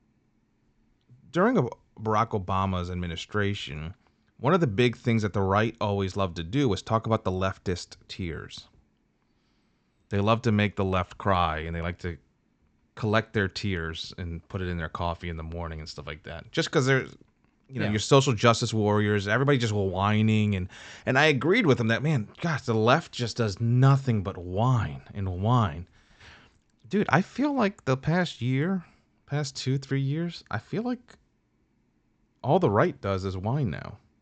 during a, barack obama's administration one of the big things that the right always loved to do was talk about the leftist tears. They love to make the left cry, and they like to collect their tears and put it in their coffee in the morning and stuff like that. Just because they're, you know, yeah. your social justice warriors, everybody just whining and and I agreed with them that man, gosh, the left just does nothing but whine and whine. Dude, I feel like the past year, past two, three years, I feel like all the right does is whine now.